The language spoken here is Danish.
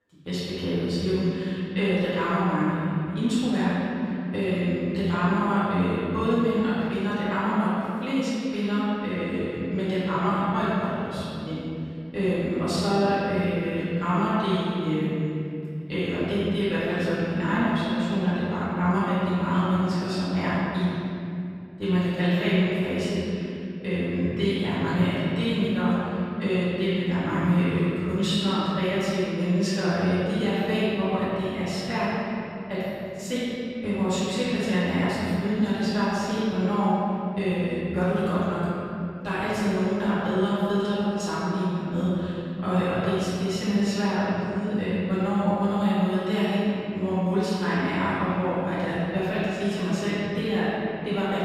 de bedst begavede, siger hun. Øh, det rammer mange introverte. Øh, det rammer øh, både mænd og kvinder. Det rammer nok flest kvinder, øh, men det rammer i høj grad også mænd. Øh, og så øh, rammer det, øh, og det, det er i hvert fald sådan min egen observation, at det var, rammer rigtig meget mennesker, som er i det, man kan kalde fag uden facet. Øh, det er mange akademikere. Det vil være mange øh, kunstnere og kreative mennesker, øh, de der fag, hvor at det er svært at f- se, øh, hvor succeskriterierne er så flydende, og det er svært at se, hvornår øh, gør du det godt nok. Der er altid nogen, der er bedre, federe, du kan sammenligne dig med, og, og det, det er simpelthen svært at vide, øh, hvornår, hvornår jeg er nået derhen, hvor målstregen er, og hvor at jeg i hvert fald kan sige til mig selv, det, er, det var